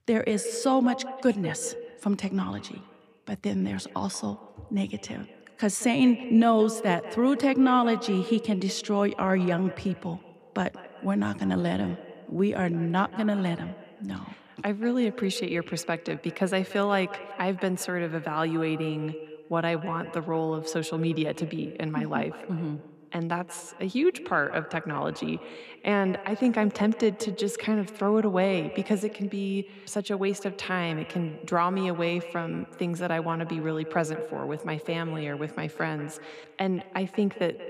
There is so much goodness from technology, but then there's also negative. Cuz Satan knows that through technology he can destroy our young people, but we're not going to let him. We are not going to let him. No. I really appreciate your perspective because I feel like I've been sort of evaluating what I want the role of social media to be in my mm-hmm. life. Mm-hmm. And that's a huge part of technology. And I think I'm tempted to just kind of throw it away because it can be such a waste of time. It can draw me away from things that I want to be really present for with my family or with my friends. And I think that